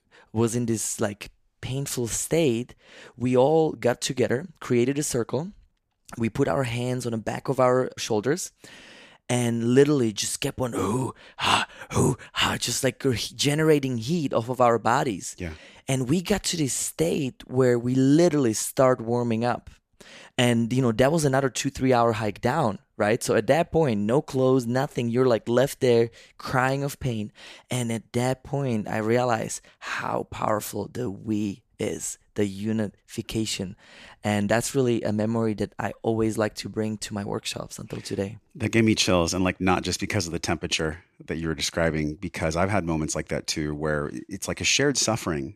was in this like painful state we all got together created a circle we put our hands on the back of our shoulders and literally just kept on o ha ha, just like generating heat off of our bodies. Yeah. And we got to this state where we literally start warming up and you know that was another two three hour hike down right so at that point no clothes nothing you're like left there crying of pain and at that point i realized how powerful the we is The unification. And that's really a memory that I always like to bring to my workshops until today. That gave me chills. And like, not just because of the temperature that you were describing, because I've had moments like that too, where it's like a shared suffering